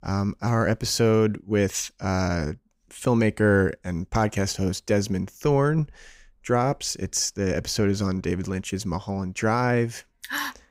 um, our episode with uh, filmmaker and podcast host desmond thorne drops it's the episode is on david lynch's mulholland drive